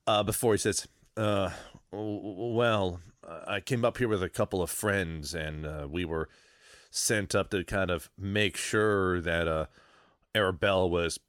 uh, before he says uh, well i came up here with a couple of friends and uh, we were sent up to kind of make sure that uh, Arabella was